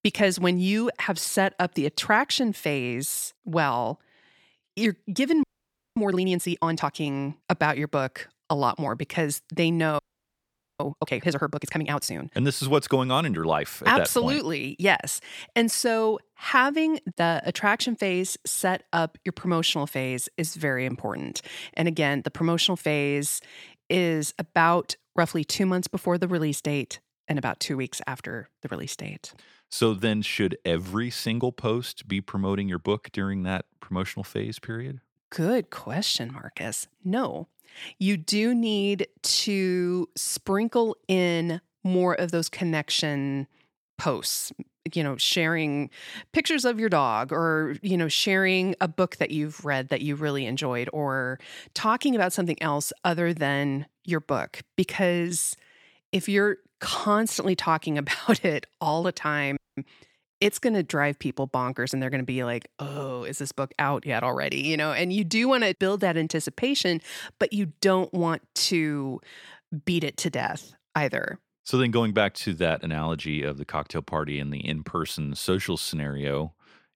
Because when you have set up the attraction phase well, you're given more leniency on talking about your book. A lot more because they know, okay, his or her book is coming out soon. And this is what's going on in your life. Absolutely, yes. And so having the attraction phase set up your promotional phase is very important. And again, the promotional phase is about roughly two months before the release date and about two weeks after the release date. So then, should every single post be promoting your book during that promotional phase period? Good question, Marcus. No, you do need to sprinkle in more of those connection posts, you know, sharing pictures of your dog or, you know, sharing a book that you've read that you really enjoyed or talking about something else other than your book. Because if you're constantly talking about it all the time, it's going to drive people bonkers and they're going to be like oh is this book out yet already you know and you do want to build that anticipation but you don't want to beat it to death either so then going back to that analogy of the cocktail party and the in-person social scenario